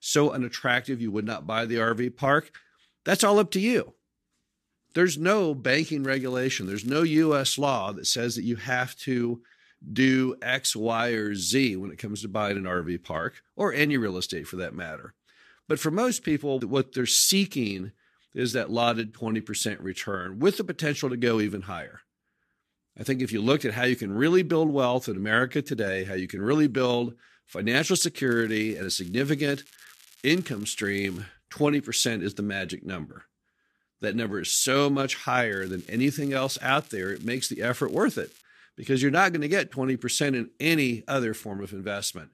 so unattractive you would not buy the RV park? That's all up to you. There's no banking regulation. There's no U.S. law that says that you have to do x y or z when it comes to buying an rv park or any real estate for that matter but for most people what they're seeking is that lotted 20% return with the potential to go even higher i think if you looked at how you can really build wealth in america today how you can really build financial security and a significant income stream 20% is the magic number that number is so much higher than anything else out there it makes the effort worth it because you're not going to get 20% in any other form of investment.